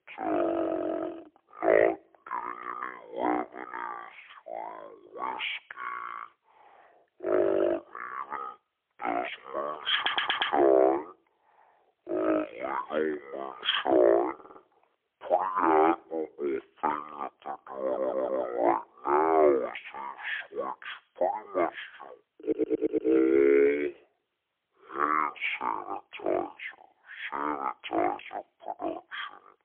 uh, not getting any revenue through whiskey. Uh, he even does moonshine, uh, legal moonshine. Pretty admirable thing that they're doing right now is they've switched pretty much to all hand sanitizer, sanitizer production.